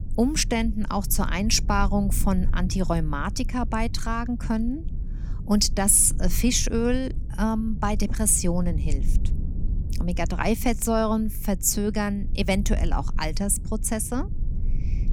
Umständen auch zur Einsparung von Antirheumatika beitragen können und dass fischöl ähm, bei depressionen hilft omega-3-fettsäuren verzögern eventuell auch altersprozesse